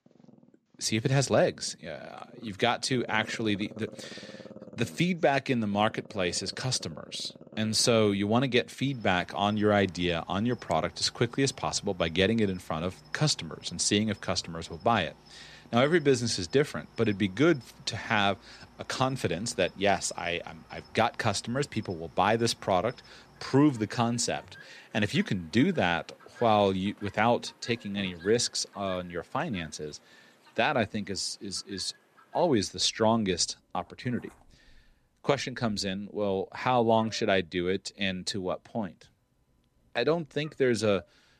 See if it has legs. Yeah, you've got to actually the, the, the feedback in the marketplace is customers, and so you want to get feedback on your idea, on your product, as quickly as possible by getting it in front of customers and seeing if customers will buy it. Now, every business is different, but it'd be good to have a confidence that yes, I I'm, I've got customers; people will buy this product. Prove the concept, and if you can do that while you without taking any risks on your finances that i think is, is, is always the strongest opportunity question comes in well how long should i do it and to what point i don't think there's a,